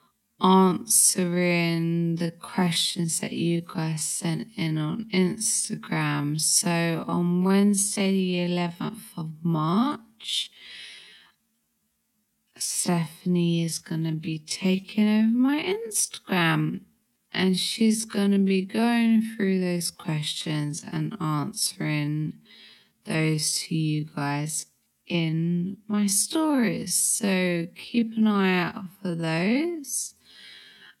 answering the questions that you guys sent in on Instagram. So, on Wednesday, the 11th of March, Stephanie is going to be taking over my Instagram and she's going to be going through those questions and answering those to you guys in my stories so keep an eye out for those